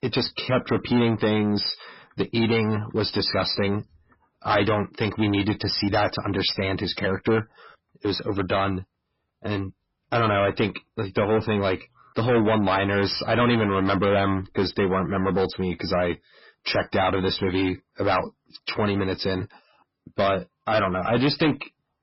it just kept repeating things the eating was disgusting i don't think we needed to see that to understand his character it was overdone and i don't know i think like the whole thing like the whole one liners i don't even remember them because they weren't memorable to me because i checked out of this movie about 20 minutes in but i don't know i just think